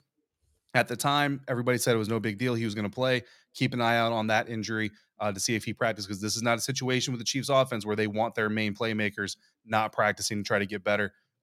At the time, everybody said it was no big deal. He was going to play, keep an eye out on that injury uh, to see if he practiced because this is not a situation with the Chiefs offense where they want their main playmakers not practicing to try to get better.